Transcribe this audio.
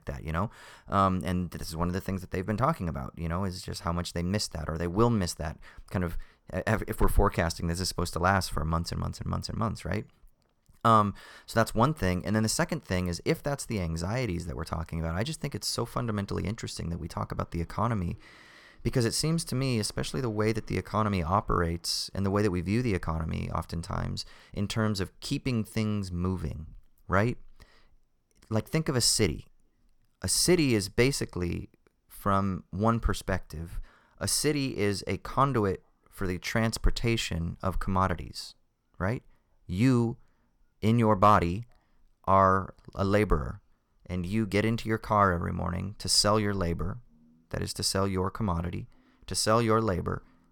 that, you know. Um, and this is one of the things that they've been talking about, you know, is just how much they miss that or they will miss that kind of if we're forecasting this is supposed to last for months and months and months and months, right? Um, so that's one thing and then the second thing is if that's the anxieties that we're talking about i just think it's so fundamentally interesting that we talk about the economy because it seems to me especially the way that the economy operates and the way that we view the economy oftentimes in terms of keeping things moving right like think of a city a city is basically from one perspective a city is a conduit for the transportation of commodities right you in your body are a laborer, and you get into your car every morning to sell your labor. That is to sell your commodity, to sell your labor.